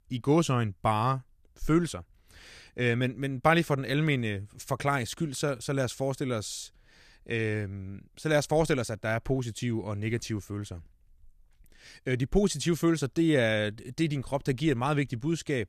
i godsøjen bare følelser. Øh, men, men bare lige for den almene forklaring skyld, så, så lad os forestille os, øh, så lad os forestille os, at der er positive og negative følelser. Øh, de positive følelser, det er, det er din krop der giver et meget vigtigt